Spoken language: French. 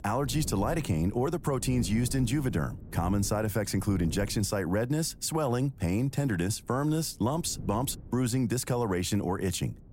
allergies to lidocaine or the proteins used in Juvederm. Common side effects include injection site redness, swelling, pain, tenderness, firmness, lumps, bumps, bruising, discoloration or itching.